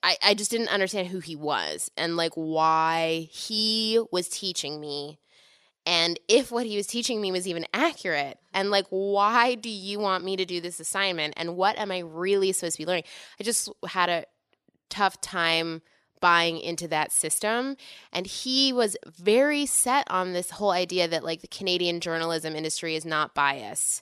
i I just didn't understand who he was and like why he was teaching me and if what he was teaching me was even accurate. and like, why do you want me to do this assignment, and what am I really supposed to be learning?" I just had a tough time. Buying into that system. And he was very set on this whole idea that, like, the Canadian journalism industry is not biased.